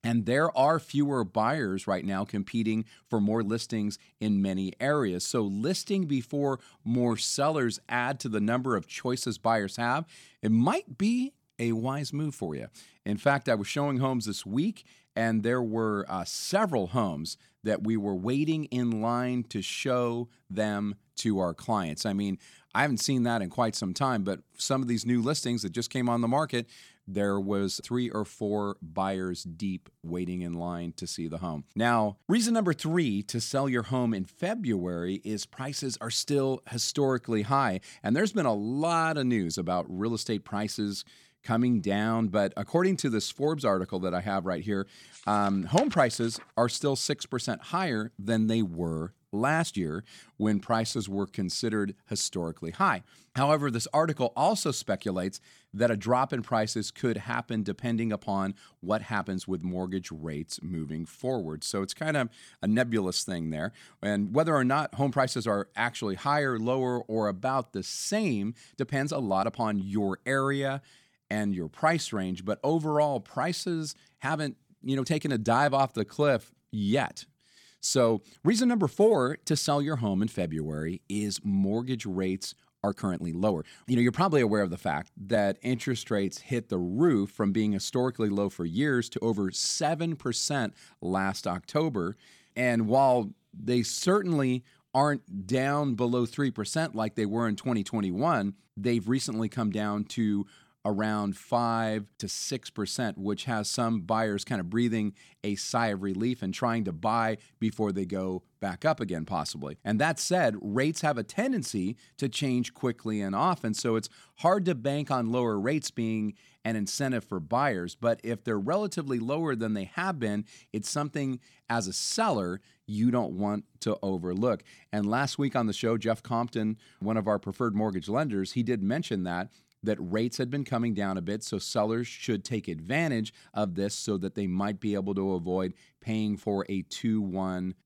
And there are fewer buyers right now competing for more listings in many areas. So, listing before more sellers add to the number of choices buyers have, it might be a wise move for you. In fact, I was showing homes this week, and there were uh, several homes that we were waiting in line to show them to our clients i mean i haven't seen that in quite some time but some of these new listings that just came on the market there was three or four buyers deep waiting in line to see the home now reason number three to sell your home in february is prices are still historically high and there's been a lot of news about real estate prices coming down but according to this forbes article that i have right here um, home prices are still 6% higher than they were last year when prices were considered historically high however this article also speculates that a drop in prices could happen depending upon what happens with mortgage rates moving forward so it's kind of a nebulous thing there and whether or not home prices are actually higher lower or about the same depends a lot upon your area and your price range but overall prices haven't you know taken a dive off the cliff yet So, reason number four to sell your home in February is mortgage rates are currently lower. You know, you're probably aware of the fact that interest rates hit the roof from being historically low for years to over 7% last October. And while they certainly aren't down below 3% like they were in 2021, they've recently come down to Around five to six percent, which has some buyers kind of breathing a sigh of relief and trying to buy before they go back up again, possibly. And that said, rates have a tendency to change quickly and often, so it's hard to bank on lower rates being an incentive for buyers. But if they're relatively lower than they have been, it's something as a seller you don't want to overlook. And last week on the show, Jeff Compton, one of our preferred mortgage lenders, he did mention that. That rates had been coming down a bit. So, sellers should take advantage of this so that they might be able to avoid paying for a 2 1